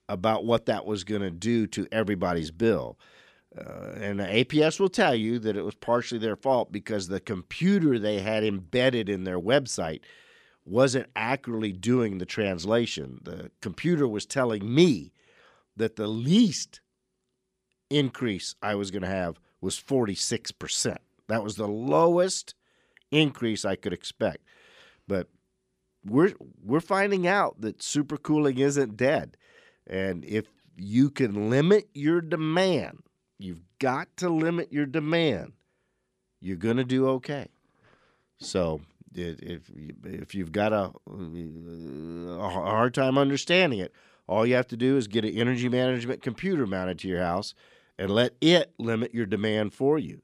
about what that was going to do to everybody's bill. Uh, and APS will tell you that it was partially their fault because the computer they had embedded in their website wasn't accurately doing the translation the computer was telling me that the least increase i was going to have was 46%. That was the lowest increase i could expect. But we're we're finding out that supercooling isn't dead and if you can limit your demand you've got to limit your demand you're going to do okay. So if, if you've got a, a hard time understanding it, all you have to do is get an energy management computer mounted to your house and let it limit your demand for you.